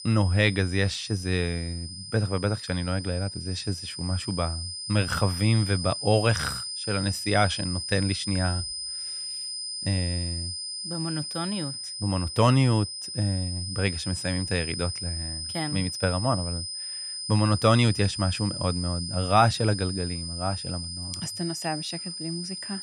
נוהג, אז יש איזה, בטח ובטח כשאני נוהג לאילת, אז יש איזשהו משהו במרחבים ובאורך של הנסיעה שנותן לי שנייה. במונוטוניות. במונוטוניות, ברגע שמסיימים את הירידות ממצפה כן. רמון, אבל... במונוטוניות יש משהו מאוד מאוד, הרעש של הגלגלים, הרעש של המנוע. אז אתה נוסע בשקט בלי